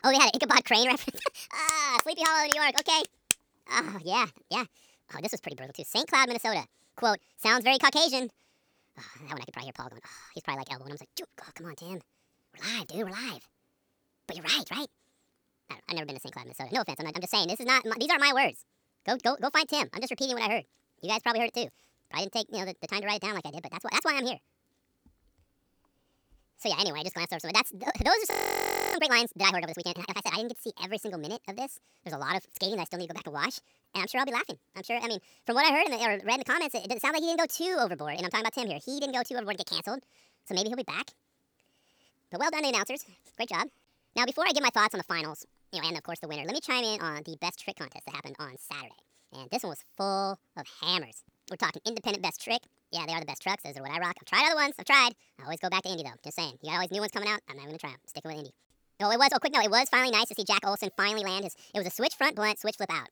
Oh, they had an Ichabod Crane reference. Ah, oh, Sleepy Hollow, in New York. Okay. Oh, yeah. Yeah. Oh, this was pretty brutal, too. St. Cloud, Minnesota. Quote, sounds very Caucasian. Oh, That one I could probably hear Paul going, oh, he's probably like elbowing. I'm just like, oh, come on, Tim. We're live, dude. We're live. But you're right, right? I have never been to St. Cloud, Minnesota. No offense. I'm not. I'm just saying this is not. My, these aren't my words. Go, go, go! Find Tim. I'm just repeating what I heard. You guys probably heard it too. Probably didn't take you know the, the time to write it down like I did. But that's why that's why I'm here. So yeah. Anyway, just glanced over some. Of it. That's th- those are some great lines that I heard over this weekend. And I, like I said, I didn't get to see every single minute of this. There's a lot of skating that I still need to go back and watch. And I'm sure I'll be laughing. I'm sure, I mean, from what I heard in the, or read in the comments, it, it doesn't sound like he didn't go too overboard. And I'm talking about Tim here. He didn't go too overboard and get canceled. So maybe he'll be back. But well done, the announcers. Great job. Now, before I give my thoughts on the finals, you know, and of course the winner, let me chime in on the best trick contest that happened on Saturday. And this one was full of hammers. We're talking independent best trick. Yeah, they are the best trucks. Those are what I rock. I've tried other ones. I've tried. I always go back to Indy, though. Just saying. You got all these new ones coming out. I'm not even going to try them. Sticking with Indy. Oh, it was oh quick note, it was finally nice to see Jack Olson finally land his it was a switch front blunt switch flip out.